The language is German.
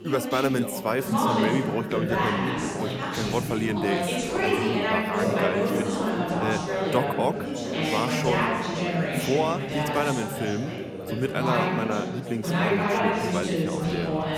Über Spider-Man 2 von Sam Raimi brauche ich, glaube ich, gar kein, ich kein Wort verlieren. Der ist einfach nur überragend geil. Ich ja, finde, äh, Doc Ock war schon vor den Spider-Man-Filmen so mit einer meiner Lieblings-Spider-Man-Schurken, weil ich ja auf der,